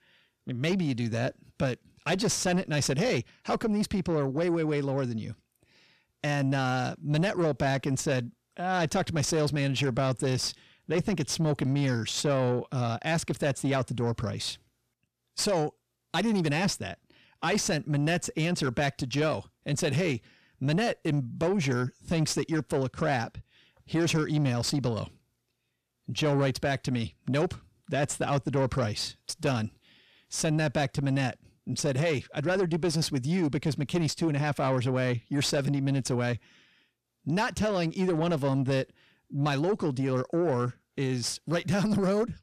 Maybe you do that, but I just sent it and I said, Hey, how come these people are way, way, way lower than you? And uh, Manette wrote back and said, ah, I talked to my sales manager about this. They think it's smoke and mirrors. So uh, ask if that's the out the door price. So I didn't even ask that. I sent Manette's answer back to Joe and said, Hey, Manette in Bozier thinks that you're full of crap. Here's her email. See below. Joe writes back to me, Nope, that's the out the door price. It's done. Send that back to Manette and said, "Hey, I'd rather do business with you because McKinney's two and a half hours away. You're seventy minutes away. Not telling either one of them that my local dealer, or, is right down the road.